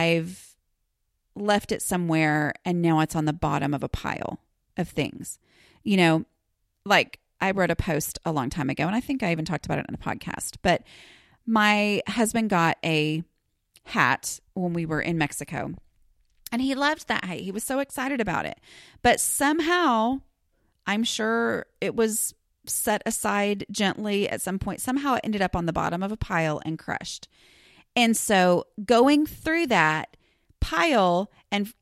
I've, Left it somewhere and now it's on the bottom of a pile of things. You know, like I wrote a post a long time ago and I think I even talked about it on the podcast. But my husband got a hat when we were in Mexico and he loved that hat. He was so excited about it. But somehow, I'm sure it was set aside gently at some point. Somehow it ended up on the bottom of a pile and crushed. And so going through that, Pile and